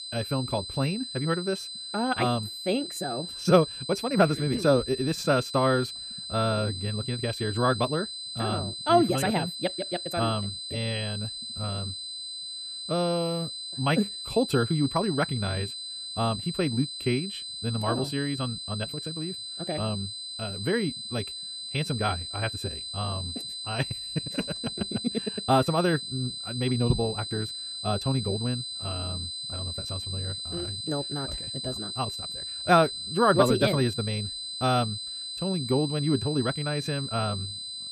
a film called Plane. Have you heard of this? Uh, I um, think so. So, what's funny about this movie? so, it, it, this uh, stars uh, again looking at the cast here, Gerard Butler. Oh, um, oh yes, I have. Him? Yep, yep, yep. It's on. Um, yep. And. Um, uh, Mike Coulter, who you would probably recognize, um, he played Luke Cage in the Marvel series on on Netflix, I believe. Okay. Um, uh, very like handsome guy, I have to say. Um, I, uh, some other maybe notable actors, uh, Tony Goldwyn, um, i don't know if that sounds familiar mm, uh, no not okay. it does well, not i'll stop there uh, gerard What's butler definitely in? is the main um tony totally goldwyn you would totally recognize him um